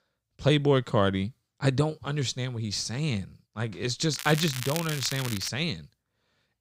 Playboy Cardi. I don't understand what he's saying. Like it's just I just don't understand what he's saying.